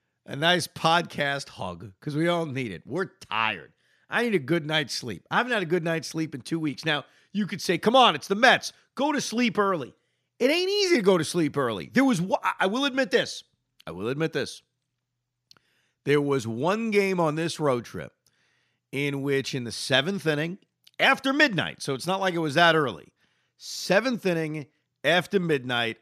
a nice podcast hug because we all need it we're tired i need a good night's sleep i haven't had a good night's sleep in two weeks now you could say come on it's the mets go to sleep early it ain't easy to go to sleep early there was i will admit this i will admit this there was one game on this road trip in which in the seventh inning after midnight. So it's not like it was that early. Seventh inning after midnight,